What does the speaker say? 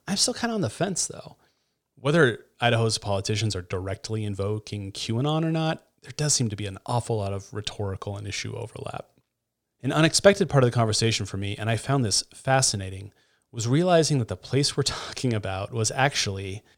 I'm still kind of on the fence though. Whether. Idaho's politicians are directly invoking QAnon or not, there does seem to be an awful lot of rhetorical and issue overlap. An unexpected part of the conversation for me, and I found this fascinating, was realizing that the place we're talking about was actually